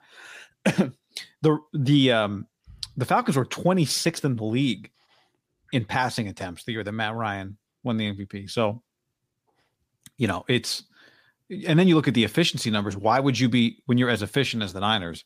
the um the Falcons were twenty-sixth in the league in passing attempts the year that Matt Ryan won the MVP. So, you know, it's and then you look at the efficiency numbers. Why would you be when you're as efficient as the Niners,